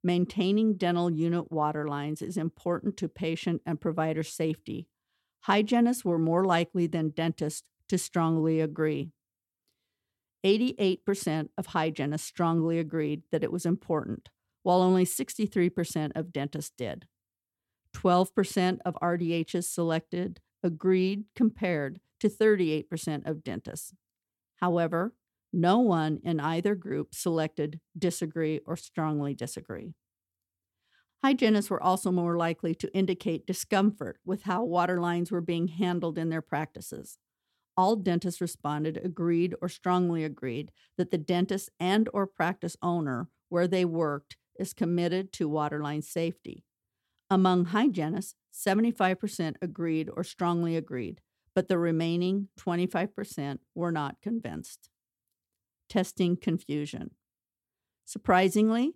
maintaining dental unit water lines is important to patient and provider safety, hygienists were more likely than dentists to strongly agree. 88% of hygienists strongly agreed that it was important, while only 63% of dentists did. 12% of RDHs selected agreed compared to 38% of dentists. However, no one in either group selected, disagree or strongly disagree. Hygienists were also more likely to indicate discomfort with how water lines were being handled in their practices. All dentists responded agreed or strongly agreed that the dentist and/or practice owner where they worked is committed to waterline safety. Among hygienists, 75% agreed or strongly agreed, but the remaining 25% were not convinced testing confusion. Surprisingly,